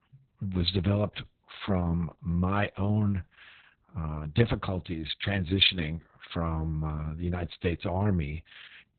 uh, was developed from my own uh, difficulties transitioning from uh, the United States Army